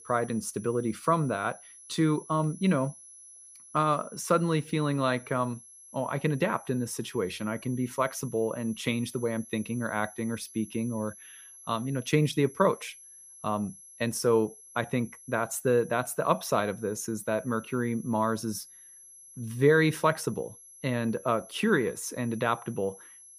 pride and stability from that to um, you know, uh, suddenly, feeling like um, oh, I can adapt in this situation. I can be flexible and change the way I'm thinking or acting or speaking, or um, you know, change the approach. Um, and so, I think that's the that's the upside of this is that Mercury Mars is very flexible and uh, curious and adaptable.